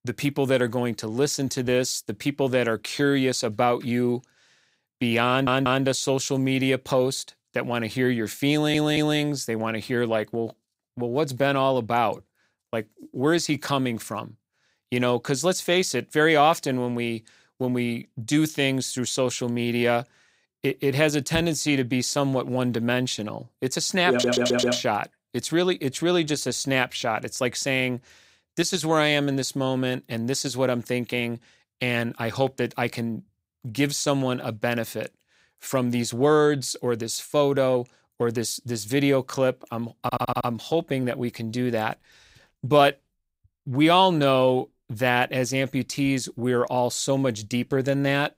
the people that are going to listen to this, the people that are curious about you beyond a social media post. That want to hear your feelings. They want to hear, like, well, well, what's Ben all about? Like, where is he coming from? You know, because let's face it, very often when we when we do things through social media, it, it has a tendency to be somewhat one-dimensional. It's a snapshot. Yeah. It's really, it's really just a snapshot. It's like saying, This is where I am in this moment, and this is what I'm thinking. And I hope that I can give someone a benefit from these words or this photo or this this video clip I'm I'm hoping that we can do that but we all know that as amputees we're all so much deeper than that